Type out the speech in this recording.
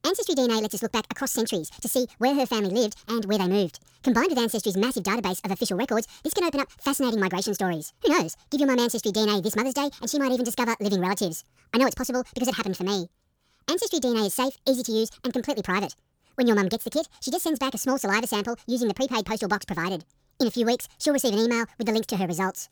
Ancestry DNA lets us look back across centuries to see where her family lived and where they moved. Combined with Ancestry's massive database of official records, this can open up fascinating migration stories. Who knows? Give your mum Ancestry DNA this Mother's Day and she might even discover living relatives. I know it's possible because it happened for me. Ancestry DNA is safe, easy to use, and completely private. When your mum gets the kit, she just sends back a small saliva sample using the prepaid postal box provided. In a few weeks, she'll receive an email with the link to her results.